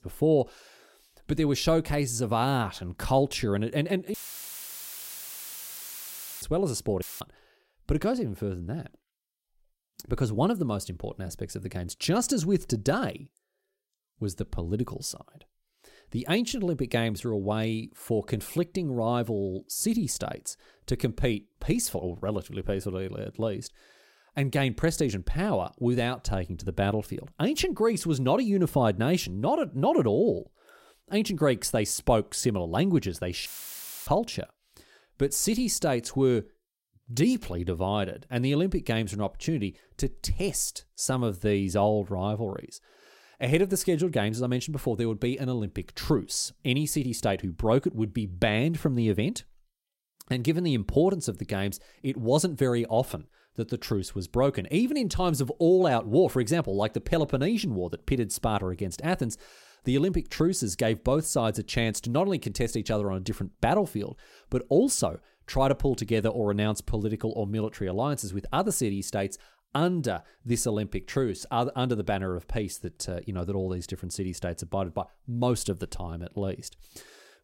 before. But there were showcases of art and culture. And, and, and, as well as a sporting one. But it goes even further than that. Because one of the most important aspects of the Games, just as with today, was the political side. The ancient Olympic Games were a way for conflicting rival city states to compete peacefully, or relatively peacefully at least, and gain prestige and power without taking to the battlefield. Ancient Greece was not a unified nation, not, a, not at all. Ancient Greeks, they spoke similar languages, they shared culture, but city states were deeply divided, and the Olympic Games were an opportunity to test some of these old rivalries. Ahead of the scheduled games, as I mentioned before, there would be an Olympic truce. Any city-state who broke it would be banned from the event, and given the importance of the games, it wasn't very often that the truce was broken. Even in times of all-out war, for example, like the Peloponnesian War that pitted Sparta against Athens, the Olympic truces gave both sides a chance to not only contest each other on a different battlefield, but also try to pull together or announce political or military alliances with other city-states. Under this Olympic truce, under the banner of peace, that uh, you know that all these different city states abided by most of the time, at least.